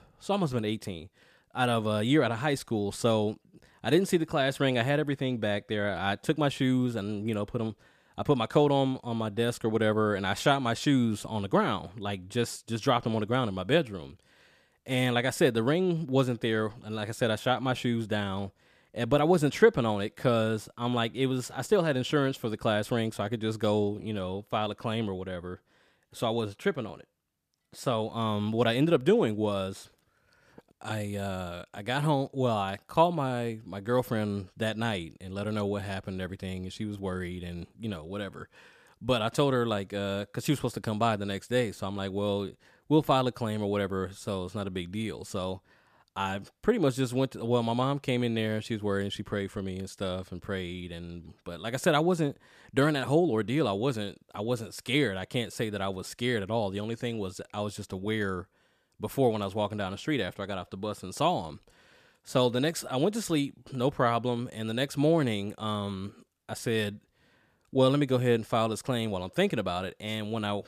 so I must have been 18 out of a year out of high school. So I didn't see the class ring. I had everything back there. I took my shoes and you know put them I put my coat on on my desk or whatever and I shot my shoes on the ground. Like just just dropped them on the ground in my bedroom. And like I said the ring wasn't there and like I said I shot my shoes down. But I wasn't tripping on it because I'm like it was. I still had insurance for the class ring, so I could just go, you know, file a claim or whatever. So I wasn't tripping on it. So um what I ended up doing was, I uh, I got home. Well, I called my my girlfriend that night and let her know what happened and everything, and she was worried and you know whatever. But I told her like because uh, she was supposed to come by the next day, so I'm like, well, we'll file a claim or whatever, so it's not a big deal. So. I pretty much just went to, well my mom came in there she was worried and she prayed for me and stuff and prayed and but like I said I wasn't during that whole ordeal I wasn't I wasn't scared I can't say that I was scared at all the only thing was I was just aware before when I was walking down the street after I got off the bus and saw him so the next I went to sleep no problem and the next morning um I said well let me go ahead and file this claim while I'm thinking about it and when I